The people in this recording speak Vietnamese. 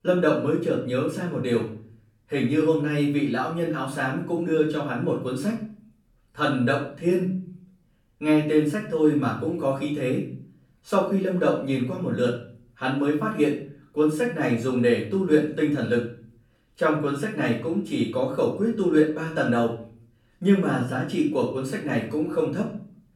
Lâm Động mới chợt nhớ ra một điều. Hình như hôm nay vị lão nhân áo xám cũng đưa cho hắn một cuốn sách thần động thiên nghe tên sách thôi mà cũng có khí thế sau khi lâm động nhìn qua một lượt hắn mới phát hiện cuốn sách này dùng để tu luyện tinh thần lực trong cuốn sách này cũng chỉ có khẩu quyết tu luyện ba tầng đầu nhưng mà giá trị của cuốn sách này cũng không thấp